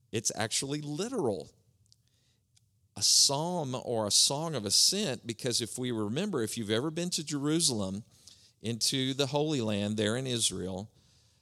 it's actually literal a psalm or a song of ascent because if we remember if you've ever been to jerusalem into the holy land there in israel